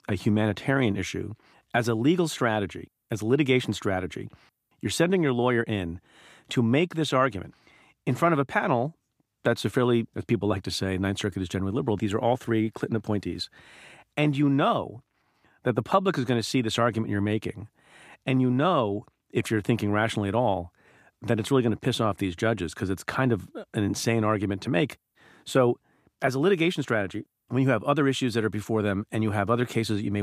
a humanitarian issue as a legal strategy as a litigation strategy you're sending your lawyer in to make this argument in front of a panel that's a fairly, as people like to say, Ninth Circuit is generally liberal. These are all three Clinton appointees, and you know that the public is going to see this argument you're making, and you know if you're thinking rationally at all, that it's really going to piss off these judges because it's kind of an insane argument to make. So, as a litigation strategy, when you have other issues that are before them and you have other cases that you